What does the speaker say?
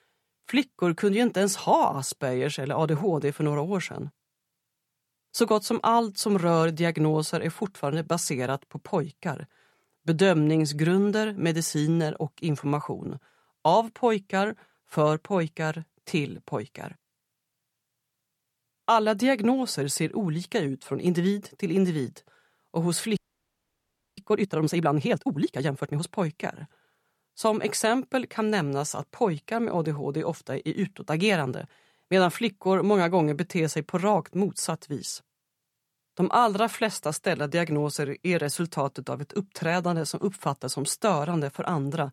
Flickor kunde ju inte ens ha Aspergers eller ADHD för några år sedan. Så gott som allt som rör diagnoser är fortfarande baserat på pojkar. Bedömningsgrunder, mediciner och information. Av pojkar, för pojkar, till pojkar. Alla diagnoser ser olika ut från individ till individ och hos flickor yttrar de sig ibland helt olika jämfört med hos pojkar. Som exempel kan nämnas att pojkar med ADHD ofta är utåtagerande medan flickor många gånger beter sig på rakt motsatt vis. De allra flesta ställda diagnoser är resultatet av ett uppträdande som uppfattas som störande för andra